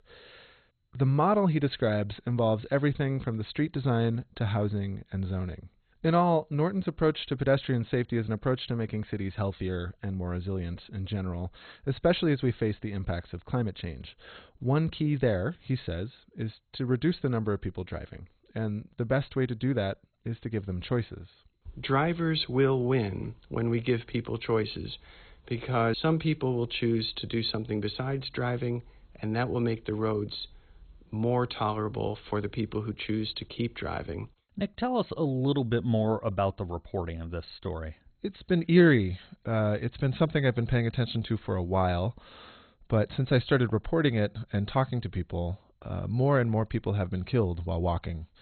The model he describes involves everything from the street design to housing and zoning. In all, Norton's approach to pedestrian safety is an approach to making cities healthier and more resilient in general, especially as we face the impacts of climate change. One key there, he says, is to reduce the number of people driving. And the best way to do that is to give them choices. Drivers will win when we give people choices because some people will choose to do something besides driving, and that will make the roads more tolerable for the people who choose to keep driving. Nick, tell us a little bit more about the reporting of this story. It's been eerie. Uh, it's been something I've been paying attention to for a while. But since I started reporting it and talking to people, uh, more and more people have been killed while walking.